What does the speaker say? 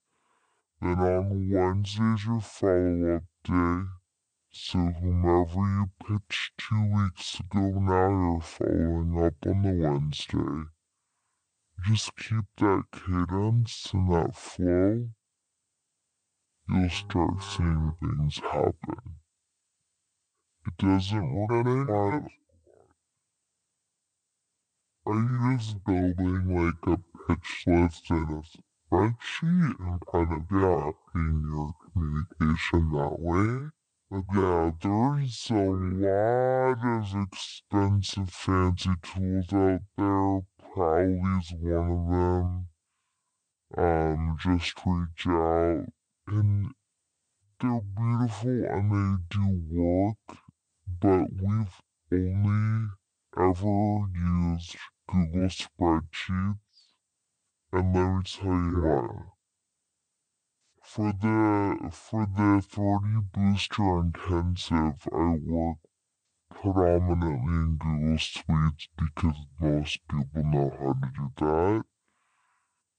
then on Wednesdays your follow up day. So, whomever you pitched two weeks ago, now you're following up on the Wednesday. You just keep that cadence and that flow. You'll start mm-hmm. seeing things happen. It doesn't require a lot. Have... Are you just building like a pitch list in a spreadsheet and kind of yeah. tracking your communication that way? Okay. Yeah, there's a right. lot of expensive, fancy tools out there. Proudly is one of them. Um, just reach out and they're beautiful and they do work, but we've only ever used Google spreadsheets. And let me tell you yeah. why. For the for the authority booster intensive, I work predominantly in Google Suites because most people know how to do that.